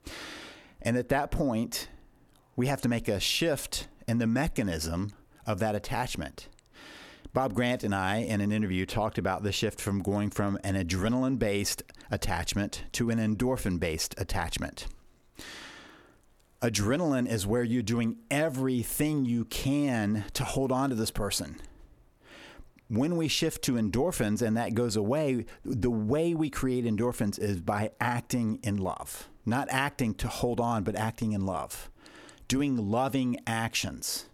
and at that point we have to make a shift in the mechanism of that attachment bob grant and i in an interview talked about the shift from going from an adrenaline based Attachment to an endorphin based attachment. Adrenaline is where you're doing everything you can to hold on to this person. When we shift to endorphins and that goes away, the way we create endorphins is by acting in love. Not acting to hold on, but acting in love. Doing loving actions.